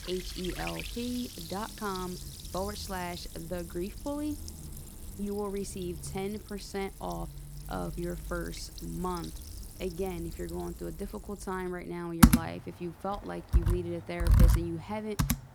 forward slash the grief you will receive 10% off of your first month. Again, if you're going through a difficult time right now in your life, if you felt like you've needed a therapist and you haven't